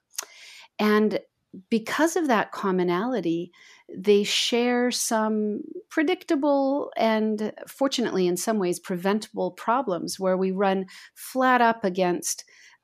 And because of that commonality, they share some predictable and, fortunately, in some ways, preventable problems where we run flat up against.